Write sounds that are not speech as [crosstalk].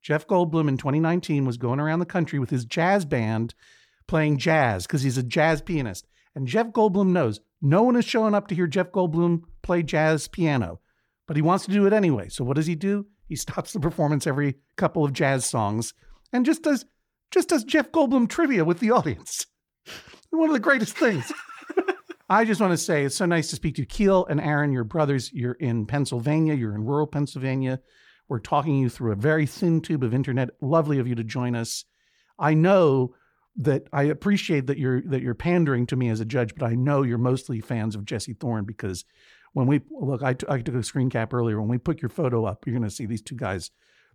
Jeff Goldblum in 2019 was going around the country with his jazz band, playing jazz because he's a jazz pianist. And Jeff Goldblum knows no one is showing up to hear Jeff Goldblum play jazz piano, but he wants to do it anyway. So what does he do? He stops the performance every couple of jazz songs, and just does just does Jeff Goldblum trivia with the audience. One of the greatest things. [laughs] I just want to say it's so nice to speak to Keel and Aaron, your brothers. You're in Pennsylvania. You're in rural Pennsylvania. We're talking you through a very thin tube of internet. Lovely of you to join us. I know that I appreciate that you're that you're pandering to me as a judge, but I know you're mostly fans of Jesse Thorne because when we look, I, t- I took a screen cap earlier when we put your photo up. You're going to see these two guys.